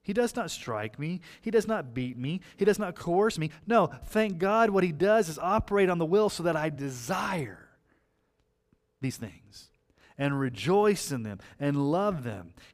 He does not strike me. He does not beat me. He does not coerce me. No, thank God, what He does is operate on the will so that I desire these things and rejoice in them and love them.